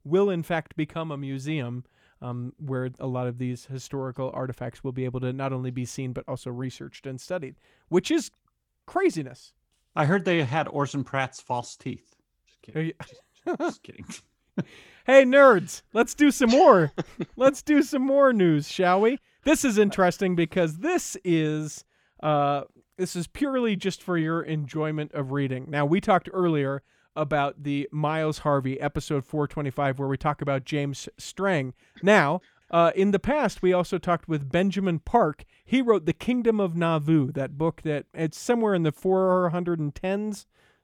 will in fact become a museum um, where a lot of these historical artifacts will be able to not only be seen but also researched and studied which is craziness i heard they had orson pratt's false teeth just kidding Hey, nerds! Let's do some more. let's do some more news, shall we? This is interesting because this is uh this is purely just for your enjoyment of reading. Now, we talked earlier about the Miles Harvey episode four twenty five, where we talk about James Strang. Now, uh, in the past, we also talked with Benjamin Park. He wrote the Kingdom of Nauvoo, that book that it's somewhere in the four hundred and tens,